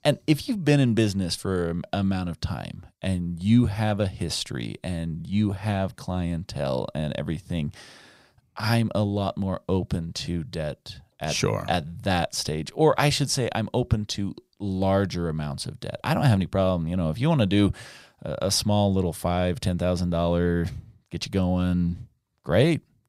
And if you've been in business for an amount of time and you have a history and you have clientele and everything, I'm a lot more open to debt at sure. at that stage, or I should say, I'm open to larger amounts of debt. I don't have any problem, you know. If you want to do a, a small little five ten thousand dollar get you going. Great,